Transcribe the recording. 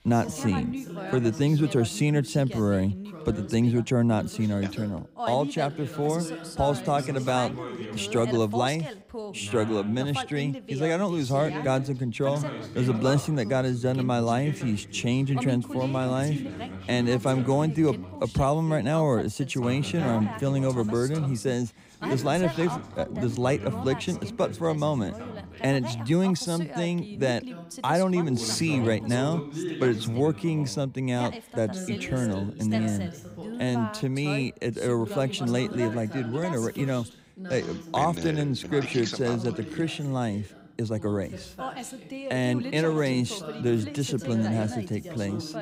not seen. For the things which are seen are temporary, but the things which are not seen are eternal. All chapter four, Paul's talking about the struggle of life, the struggle of ministry. He's like, I don't lose heart, God's in control. There's a blessing that God has done in my life, He's changed and transformed my life. And if I'm going through a, a problem right now or a situation or I'm feeling overburdened, he says, this light, affliction, this light affliction, it's but for a moment. And it's doing something that I don't even see right now, but it's working something out that's eternal in the end. Mm-hmm. And to me, it's a reflection lately of like, dude, we're in a, you know, often in scripture it says that the Christian life is like a race. And in a race, there's discipline that has to take place.